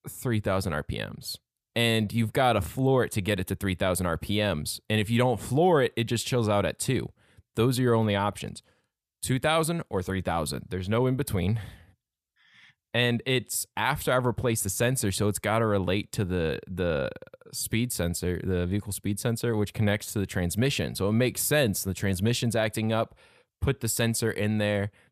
3000 RPMs and you've got to floor it to get it to 3000 RPMs and if you don't floor it it just chills out at 2 those are your only options 2000 or 3000 there's no in between and it's after I've replaced the sensor so it's got to relate to the the speed sensor the vehicle speed sensor which connects to the transmission so it makes sense the transmission's acting up put the sensor in there